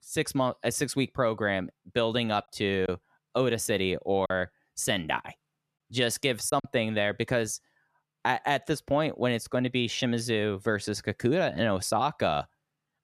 six month, a six week program building up to Oda City or Sendai. Just give something there because at, at this point, when it's going to be Shimizu versus Kakuta in Osaka,